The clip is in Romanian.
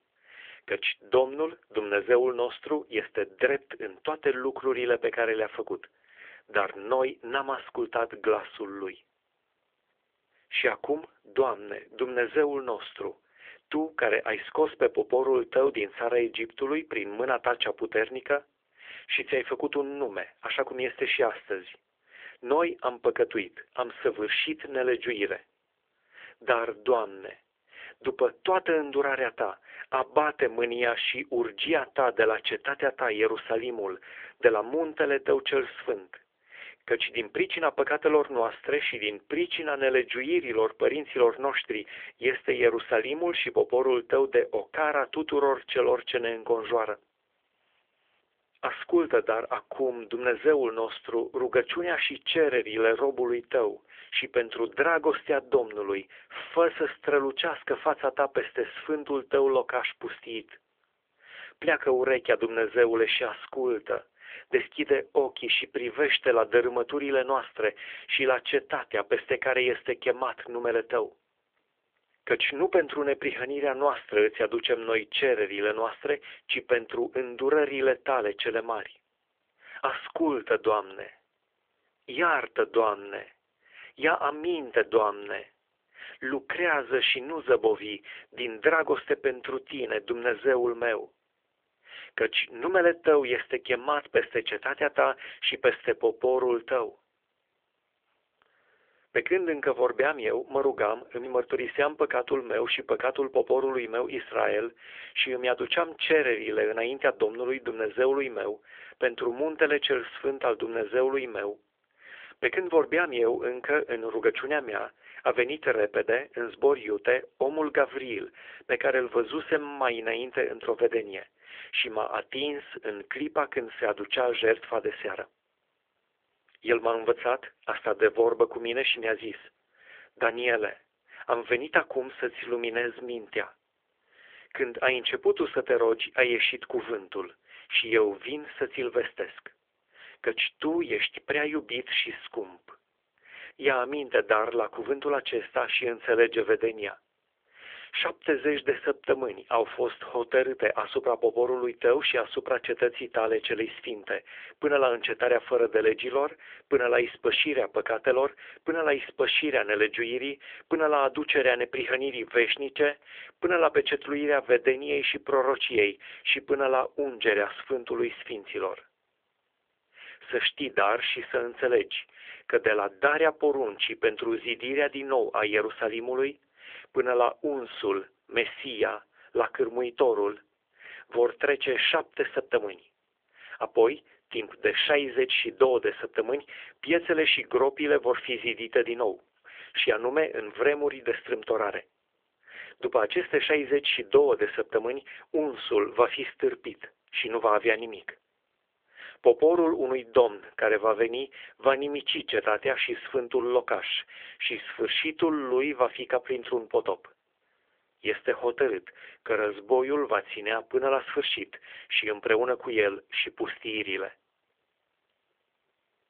Căci Domnul, Dumnezeul nostru, este drept în toate lucrurile pe care le-a făcut, dar noi n-am ascultat glasul lui. Și acum, Doamne, Dumnezeul nostru! Tu, care ai scos pe poporul tău din țara Egiptului, prin mâna ta cea puternică, și ți-ai făcut un nume, așa cum este și astăzi. Noi am păcătuit, am săvârșit nelegiuire. Dar, Doamne, după toată îndurarea ta, abate mânia și urgia ta de la cetatea ta, Ierusalimul, de la muntele tău cel sfânt căci din pricina păcatelor noastre și din pricina nelegiuirilor părinților noștri este Ierusalimul și poporul tău de ocara tuturor celor ce ne înconjoară. Ascultă, dar acum, Dumnezeul nostru, rugăciunea și cererile robului tău și pentru dragostea Domnului, fă să strălucească fața ta peste sfântul tău locaș pustit. Pleacă urechea, Dumnezeule, și ascultă, Deschide ochii și privește la dărâmăturile noastre și la cetatea peste care este chemat numele tău. Căci nu pentru neprihănirea noastră îți aducem noi cererile noastre, ci pentru îndurările tale cele mari. Ascultă, Doamne! Iartă, Doamne! Ia aminte, Doamne! Lucrează și nu zăbovi din dragoste pentru tine, Dumnezeul meu! căci numele tău este chemat peste cetatea ta și peste poporul tău. Pe când încă vorbeam eu, mă rugam, îmi mărturiseam păcatul meu și păcatul poporului meu Israel și îmi aduceam cererile înaintea Domnului, Dumnezeului meu, pentru muntele cel sfânt al Dumnezeului meu. Pe când vorbeam eu încă în rugăciunea mea, a venit repede, în zboriute, iute, omul Gavril, pe care-l văzusem mai înainte într-o vedenie, și m-a atins în clipa când se aducea jertfa de seară. El m-a învățat asta de vorbă cu mine și mi-a zis, Daniele, am venit acum să-ți luminez mintea. Când ai început să te rogi, a ieșit cuvântul și eu vin să-ți-l vestesc." căci tu ești prea iubit și scump. Ia aminte, dar, la cuvântul acesta și înțelege vedenia. Șaptezeci de săptămâni au fost hotărâte asupra poporului tău și asupra cetății tale celei sfinte, până la încetarea fără de legilor, până la ispășirea păcatelor, până la ispășirea nelegiuirii, până la aducerea neprihănirii veșnice, până la pecetluirea vedeniei și prorociei și până la ungerea Sfântului Sfinților. Să știi dar și să înțelegi că de la darea poruncii pentru zidirea din nou a Ierusalimului până la unsul, Mesia, la cârmuitorul, vor trece șapte săptămâni. Apoi, timp de 62 de săptămâni, piețele și gropile vor fi zidite din nou, și anume în vremuri de strâmtorare. După aceste 62 de săptămâni, unsul va fi stârpit și nu va avea nimic. Poporul unui domn care va veni va nimici cetatea și sfântul locaș și sfârșitul lui va fi ca printr-un potop. Este hotărât că războiul va ținea până la sfârșit și împreună cu el și pustiirile.